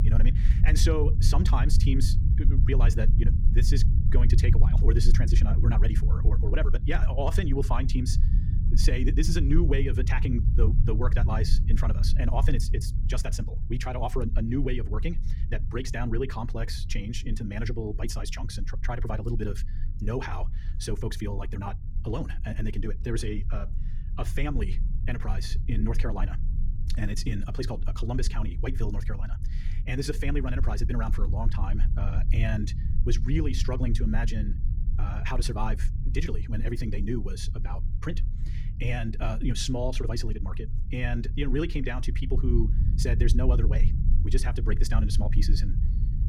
you know what i mean and so sometimes teams realize that you know this is going to take a while or this is a transition we're not ready for or or whatever but yeah often you will find teams say that this is a new way of attacking the the work that lies in front of us and often it's it's just that simple. We try to offer a, a new way of working that breaks down really complex change into manageable bite-sized chunks, and tr- try to provide a little bit of know-how so folks feel like they're not alone and, and they can do it. There is a uh, a family enterprise in North Carolina, and it's in a place called Columbus County, Whiteville, North Carolina. And this is a family-run enterprise that had been around for a long time, uh, and was really struggling to imagine uh, how to survive digitally when everything they knew was about print and uh, you know small sort of isolated market, and you know it really came down to people who said, "There's no other way. We just have to break this down into small pieces and."